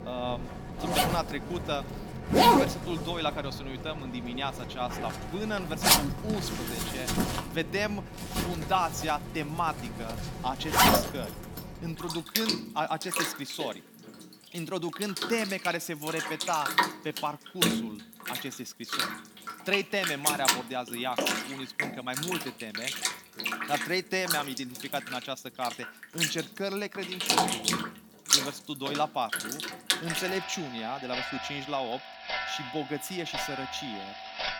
săptămâna trecută, din versetul 2 la care o să ne uităm în dimineața aceasta, până în versetul 11, vedem fundația tematică a acestei scări, introducând aceste scrisori, introducând teme care se vor repeta pe parcursul acestei scrisori. Trei teme mari abordează Iacov, unii spun că mai multe teme, dar trei teme am identificat în această carte: încercările credinciosului din versetul 2 la 4, înțelepciunea de la versetul 5 la 8 și bogăție și sărăcie